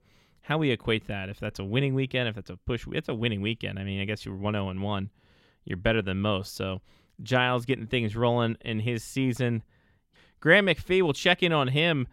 how we equate that, if that's a winning weekend, if that's a push. It's a winning weekend. I mean, I guess you're 1-0-1. You're better than most. So Giles getting things rolling in his season. Graham McPhee, will check in on him.